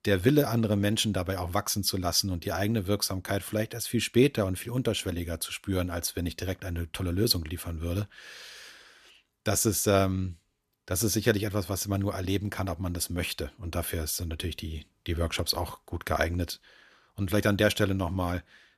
der Wille andere Menschen dabei auch wachsen zu lassen und die eigene Wirksamkeit vielleicht erst viel später und viel unterschwelliger zu spüren, als wenn ich direkt eine tolle Lösung liefern würde. Das ist ähm, das ist sicherlich etwas, was man nur erleben kann, ob man das möchte. Und dafür sind natürlich die, die Workshops auch gut geeignet. Und vielleicht an der Stelle nochmal,